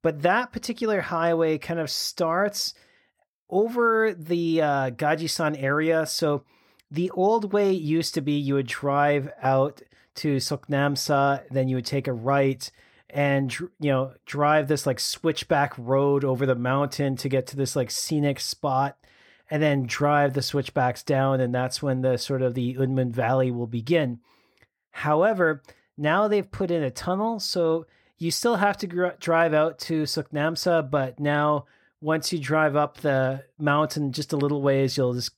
But that particular highway kind of starts over the uh, Gajisan area. So the old way used to be you would drive out to Soknamsa, then you would take a right and you know drive this like switchback road over the mountain to get to this like scenic spot and then drive the switchbacks down and that's when the sort of the unman valley will begin however now they've put in a tunnel so you still have to gr- drive out to Suknamsa, but now once you drive up the mountain just a little ways you'll just